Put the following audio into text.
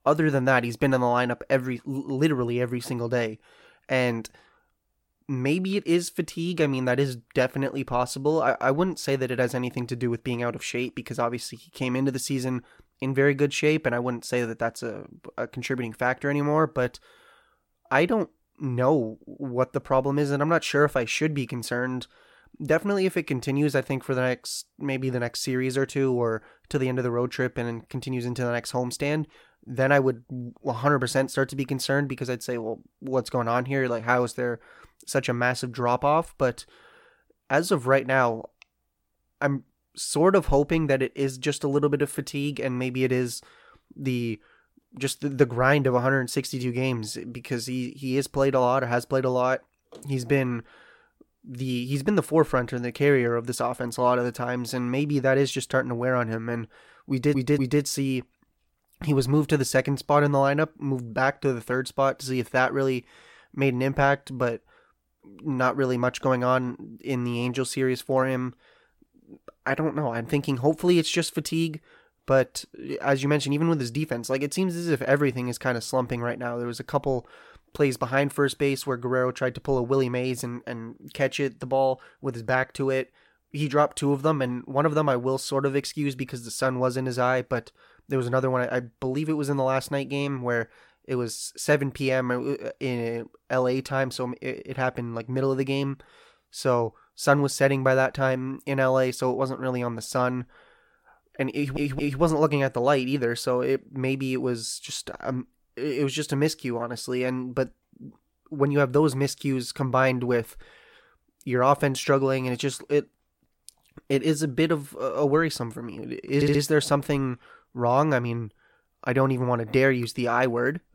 other than that, he's been in the lineup every, literally every single day, and maybe it is fatigue, I mean, that is definitely possible, I, I wouldn't say that it has anything to do with being out of shape, because obviously he came into the season in very good shape, and I wouldn't say that that's a, a contributing factor anymore, but I don't... Know what the problem is, and I'm not sure if I should be concerned. Definitely, if it continues, I think for the next maybe the next series or two, or to the end of the road trip and continues into the next homestand, then I would 100% start to be concerned because I'd say, Well, what's going on here? Like, how is there such a massive drop off? But as of right now, I'm sort of hoping that it is just a little bit of fatigue, and maybe it is the just the grind of 162 games because he he has played a lot or has played a lot. He's been the he's been the forefront and the carrier of this offense a lot of the times and maybe that is just starting to wear on him and we did see he was moved to the second spot in the lineup, moved back to the third spot to see if that really made an impact but not really much going on in the Angel series for him. I don't know. I'm thinking hopefully it's just fatigue but as you mentioned, even with his defense, like it seems as if everything is kind of slumping right now. there was a couple plays behind first base where guerrero tried to pull a willie mays and, and catch it, the ball with his back to it. he dropped two of them, and one of them i will sort of excuse because the sun was in his eye, but there was another one i believe it was in the last night game where it was 7 p.m. in la time, so it happened like middle of the game. so sun was setting by that time in la, so it wasn't really on the sun. And he wasn't looking at the light either, so it maybe it was just um it was just a miscue, honestly. And but when you have those miscues combined with your offense struggling, and it just it it is a bit of a, a worrisome for me. Is there something wrong? I mean, I don't even want to dare use the I word.